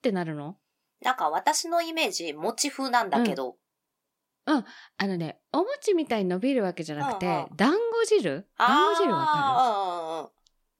ななるのなんか私のイメージち風なんだけどうん、うん、あのねお餅みたいに伸びるわけじゃなくてだ、うんご、うん、汁,汁わかる、うんうん、ちょ